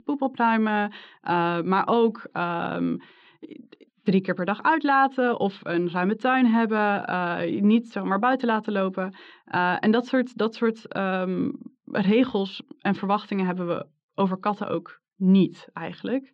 poep opruimen. Uh, maar ook... Um, Drie keer per dag uitlaten of een ruime tuin hebben. Uh, niet zomaar zeg buiten laten lopen. Uh, en dat soort, dat soort um, regels en verwachtingen hebben we over katten ook niet, eigenlijk.